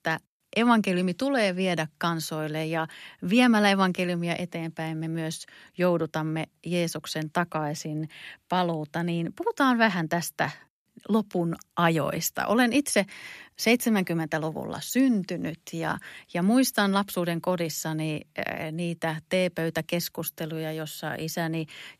evankeliumi tulee viedä kansoille ja viemällä evankeliumia eteenpäin me myös joudutamme Jeesuksen takaisin paluuta. Niin puhutaan vähän tästä lopun ajoista. Olen itse 70-luvulla syntynyt ja, ja muistan lapsuuden kodissani niitä teepöytäkeskusteluja, jossa isäni